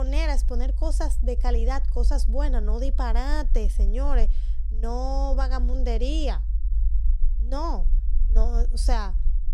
a exponer cosas de calidad, cosas buenas, no disparate, señores, no vagamundería. No, no, o sea,